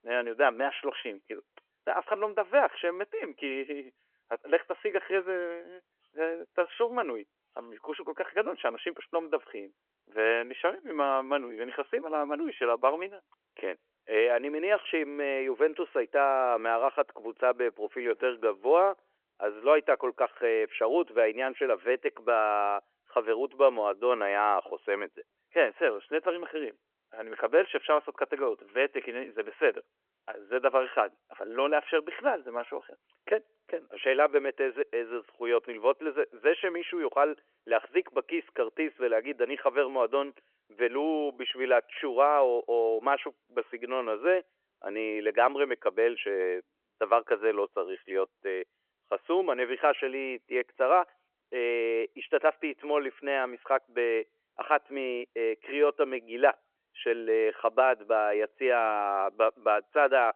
אני יודע, 130, כאילו, אף אחד לא מדווח שהם מתים, כי... לך תשיג אחרי זה, אתה שוב מנוי. המיקוש הוא כל כך גדול, שאנשים פשוט לא מדווחים, ונשארים עם המנוי, ונכנסים על המנוי של הבר מינה. כן. אני מניח שאם יובנטוס הייתה מארחת קבוצה בפרופיל יותר גבוה, אז לא הייתה כל כך אפשרות, והעניין של הוותק בחברות במועדון היה חוסם את זה. כן, בסדר, שני דברים אחרים. אני מקבל שאפשר לעשות קטגוריות, ותק, זה בסדר. אז זה דבר אחד. אבל לא לאפשר בכלל, זה משהו אחר. כן. כן, השאלה באמת איזה, איזה זכויות נלוות לזה. זה שמישהו יוכל להחזיק בכיס כרטיס ולהגיד, אני חבר מועדון ולו בשביל התשורה או, או משהו בסגנון הזה, אני לגמרי מקבל שדבר כזה לא צריך להיות אה, חסום. הנביכה שלי תהיה קצרה. אה, השתתפתי אתמול לפני המשחק באחת מקריאות המגילה של חב"ד ביציע, בצד ה...